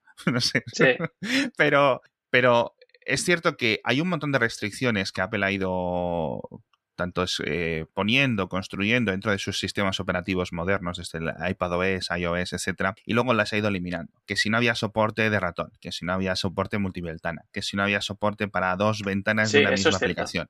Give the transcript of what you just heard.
No sé. Sí. pero... pero es cierto que hay un montón de restricciones que Apple ha ido tanto eh, poniendo, construyendo dentro de sus sistemas operativos modernos, desde el iPadOS, iOS, etcétera, Y luego las ha ido eliminando. Que si no había soporte de ratón, que si no había soporte multiveltana, que si no había soporte para dos ventanas sí, de la misma aplicación.